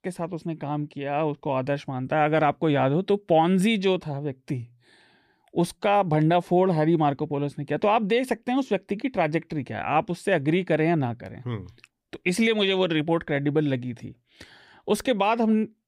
के साथ उसने काम किया उसको आदर्श मानता है अगर आपको याद हो तो पॉन्जी जो था व्यक्ति उसका भंडाफोड़ हैरी मार्कोपोलोस ने किया तो आप देख सकते हैं उस व्यक्ति की ट्रांजेक्ट्री क्या है आप उससे अग्री करें या ना करें तो इसलिए मुझे वो रिपोर्ट क्रेडिबल लगी थी उसके बाद हम